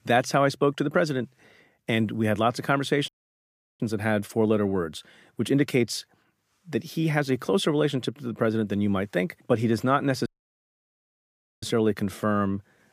"That's how I spoke to the president." And we had lots of conversations that had four letter words, which indicates that he has a closer relationship to the president than you might think. But he does not necessarily confirm